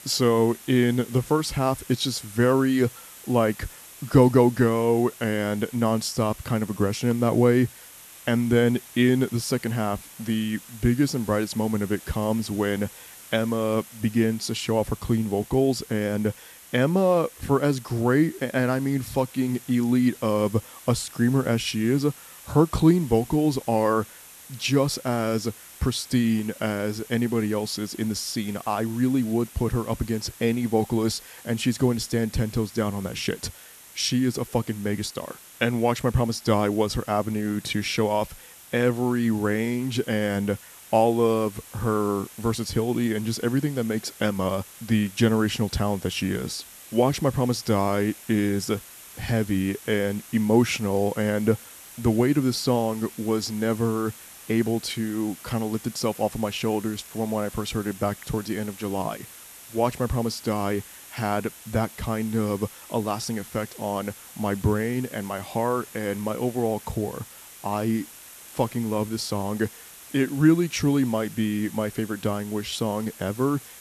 So in the first half, it's just very like go, go, go and nonstop kind of aggression in that way. And then in the second half, the biggest and brightest moment of it comes when Emma begins to show off her clean vocals. And Emma, for as great, and I mean fucking elite of a screamer as she is, her clean vocals are just as pristine as anybody else's in the scene. I really would put her up against any vocalist, and she's going to stand 10 toes down on that shit she is a fucking megastar and watch my promise die was her avenue to show off every range and all of her versatility and just everything that makes emma the generational talent that she is watch my promise die is heavy and emotional and the weight of the song was never able to kind of lift itself off of my shoulders from when i first heard it back towards the end of july Watch My Promise Die had that kind of a lasting effect on my brain and my heart and my overall core. I fucking love this song. It really truly might be my favorite Dying Wish song ever.